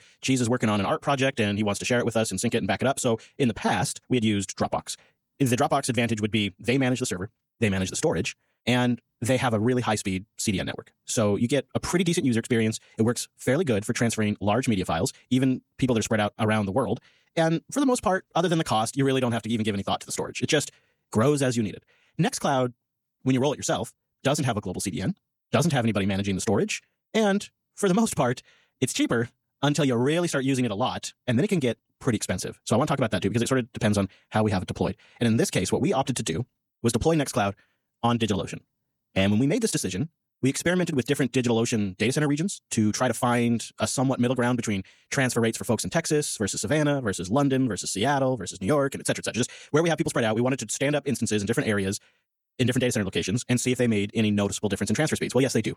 cheese is working on an art project and he wants to share it with us and sync it and back it up so in the past we had used Dropbox. The Dropbox advantage would be they manage the server, they manage the storage, and they have a really high speed CDN network. So you get a pretty decent user experience. It works fairly good for transferring large media files, even people that are spread out around the world. And for the most part, other than the cost, you really don't have to even give any thought to the storage. It just grows as you need it. Nextcloud when you roll it yourself doesn't have a global cdn doesn't have anybody managing the storage and for the most part it's cheaper until you really start using it a lot and then it can get pretty expensive so i want to talk about that too because it sort of depends on how we have it deployed and in this case what we opted to do was deploy nextcloud on digitalocean and when we made this decision we experimented with different digital ocean data center regions to try to find a somewhat middle ground between transfer rates for folks in Texas versus Savannah versus London versus Seattle versus New York and et cetera, et cetera. Just where we have people spread out, we wanted to stand up instances in different areas in different data center locations and see if they made any noticeable difference in transfer speeds. Well, yes, they do,